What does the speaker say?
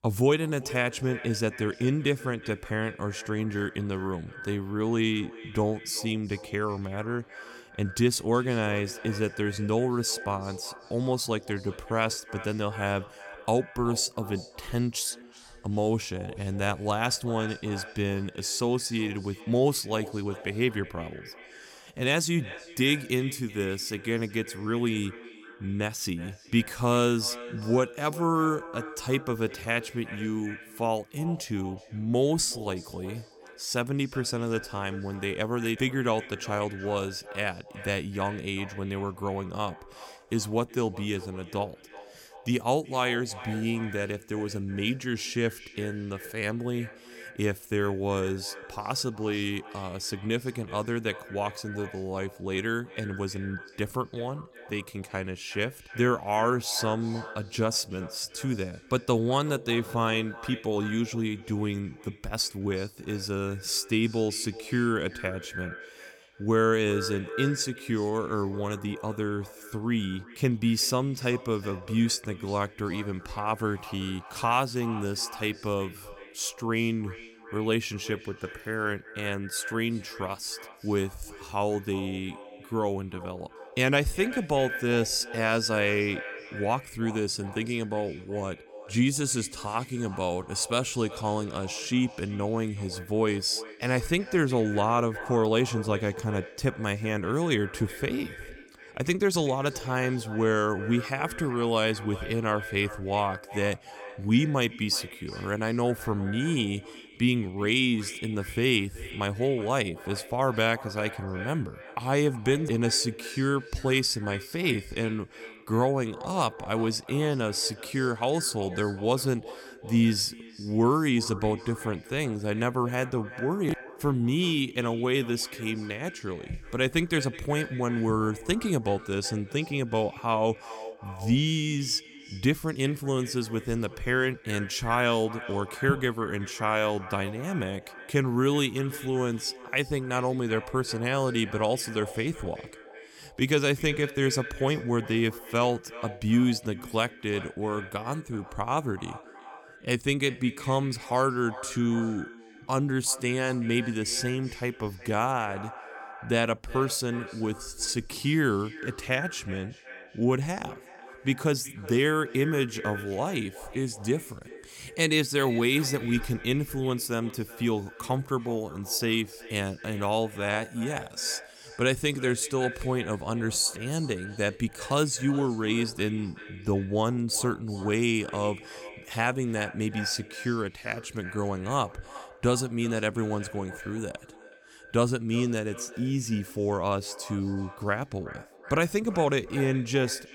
Avoidant attachment is that they're indifferent to parent or stranger in the room. They really don't seem to care or matter. And disorganized is that there's no response, almost like they're depressed, but then they'll have outbursts of intense emotion and that last one has been associated with most likely with behavior problems and as you dig into this again it gets really messy because whatever a type of attachment you fall into most likely 70% of the time when they ever they figured out the child was at that young age when they were growing up is what they'll be as an adult the outliers being that if there was a major shift in the family, if there was possibly a significant other that walks into the life later and was a different one, they can kind of shift. There are some adjustments to that. But the one that they find people usually doing the best with is a stable, secure attachment. Whereas an insecure or one of the other three can be some type of abuse, neglect, or even poverty, causing this type of strained relationship with the parent and strained trust with how they grow and develop. And I think about this as I walk through this and thinking about what. Jesus is talking about, especially calling us sheep and knowing his voice. And I think there's a lot of correlations, like I kind of tipped my hand earlier, to faith. I think there's a lot of times where we have to realize within our faith walk that. We might be secure, and I know for me, being raised in the faith my whole life, as far back as I can remember, I have been in a secure place in my faith. And growing up, I was in a secure household, there wasn't these worries about different things, I never had to worry for me. In a way, this came naturally, but I think there's a point when we're thinking about this and thinking about how these. Different influences within the parent and child or caregiver and child dynamic can really influence, I think, not only their personality, but also their faith walk. Because I think if there's a point where they have felt abused, neglected, or gone through poverty, I think it becomes harder to understand maybe the same type of God that a person with secure attachment would have. Because their image of life is different. And is there ways that we can influence them to feel comfortable and safe and, and all that? Yes. But I think there's still a point of understanding that because you were raised in the one certain way of having that maybe secure attachment growing up, doesn't mean that everyone's going through that. Doesn't mean that it's easy for us to grapple with. But I think about it in just